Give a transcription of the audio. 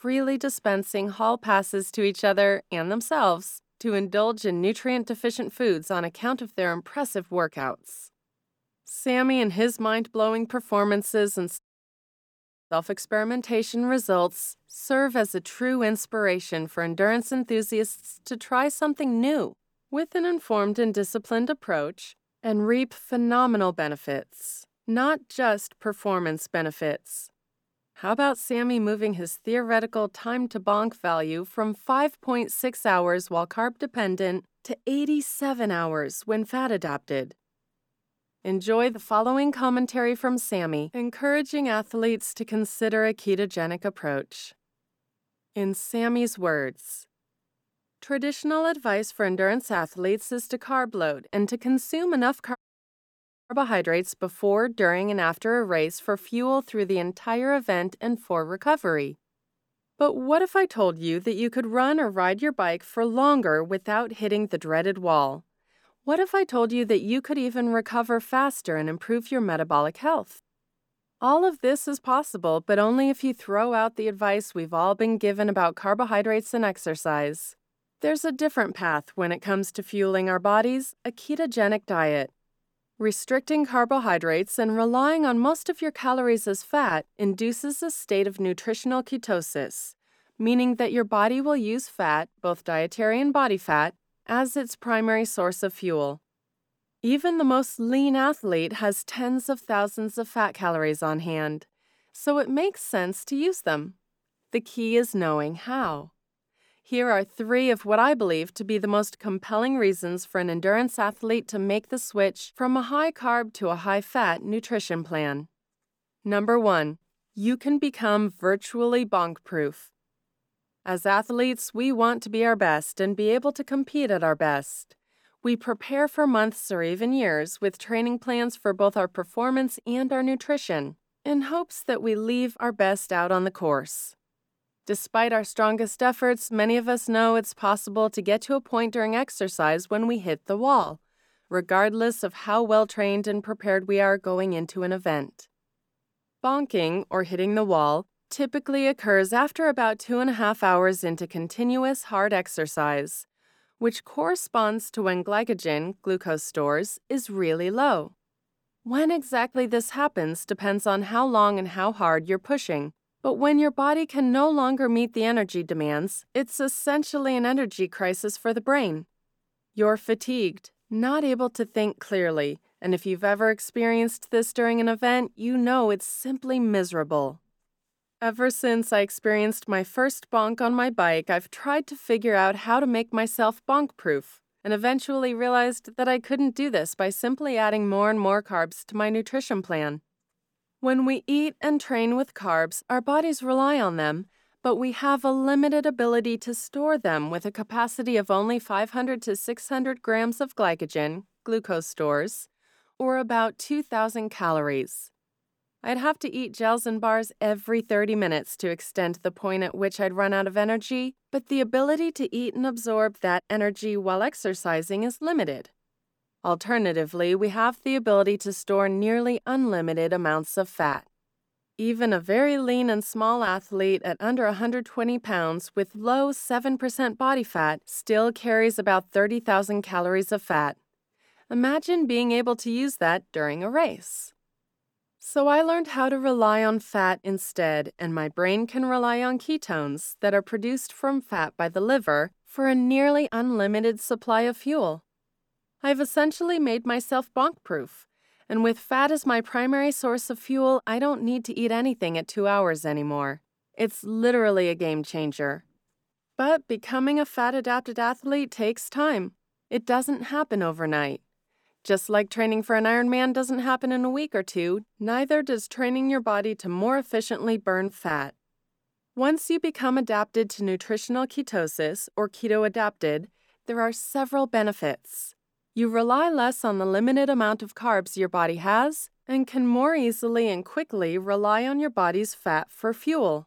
dispensing hall passes to each other and themselves to indulge in nutrient deficient foods on account of their impressive workouts. Sammy and his mind blowing performances and self experimentation results. Serve as a true inspiration for endurance enthusiasts to try something new with an informed and disciplined approach and reap phenomenal benefits, not just performance benefits. How about Sammy moving his theoretical time to bonk value from 5.6 hours while carb dependent to 87 hours when fat adapted? Enjoy the following commentary from Sammy encouraging athletes to consider a ketogenic approach. In Sammy's words, traditional advice for endurance athletes is to carb load and to consume enough carbohydrates before, during, and after a race for fuel through the entire event and for recovery. But what if I told you that you could run or ride your bike for longer without hitting the dreaded wall? What if I told you that you could even recover faster and improve your metabolic health? All of this is possible, but only if you throw out the advice we've all been given about carbohydrates and exercise. There's a different path when it comes to fueling our bodies a ketogenic diet. Restricting carbohydrates and relying on most of your calories as fat induces a state of nutritional ketosis, meaning that your body will use fat, both dietary and body fat, as its primary source of fuel. Even the most lean athlete has tens of thousands of fat calories on hand, so it makes sense to use them. The key is knowing how. Here are three of what I believe to be the most compelling reasons for an endurance athlete to make the switch from a high carb to a high fat nutrition plan. Number one, you can become virtually bonk proof. As athletes, we want to be our best and be able to compete at our best. We prepare for months or even years with training plans for both our performance and our nutrition, in hopes that we leave our best out on the course. Despite our strongest efforts, many of us know it's possible to get to a point during exercise when we hit the wall, regardless of how well trained and prepared we are going into an event. Bonking, or hitting the wall, typically occurs after about two and a half hours into continuous hard exercise. Which corresponds to when glycogen, glucose stores, is really low. When exactly this happens depends on how long and how hard you're pushing, but when your body can no longer meet the energy demands, it's essentially an energy crisis for the brain. You're fatigued, not able to think clearly, and if you've ever experienced this during an event, you know it's simply miserable. Ever since I experienced my first bonk on my bike, I've tried to figure out how to make myself bonk proof, and eventually realized that I couldn't do this by simply adding more and more carbs to my nutrition plan. When we eat and train with carbs, our bodies rely on them, but we have a limited ability to store them with a capacity of only 500 to 600 grams of glycogen, glucose stores, or about 2,000 calories. I'd have to eat gels and bars every 30 minutes to extend to the point at which I'd run out of energy, but the ability to eat and absorb that energy while exercising is limited. Alternatively, we have the ability to store nearly unlimited amounts of fat. Even a very lean and small athlete at under 120 pounds with low 7% body fat still carries about 30,000 calories of fat. Imagine being able to use that during a race. So, I learned how to rely on fat instead, and my brain can rely on ketones that are produced from fat by the liver for a nearly unlimited supply of fuel. I've essentially made myself bonk proof, and with fat as my primary source of fuel, I don't need to eat anything at two hours anymore. It's literally a game changer. But becoming a fat adapted athlete takes time, it doesn't happen overnight. Just like training for an Ironman doesn't happen in a week or two, neither does training your body to more efficiently burn fat. Once you become adapted to nutritional ketosis, or keto adapted, there are several benefits. You rely less on the limited amount of carbs your body has and can more easily and quickly rely on your body's fat for fuel.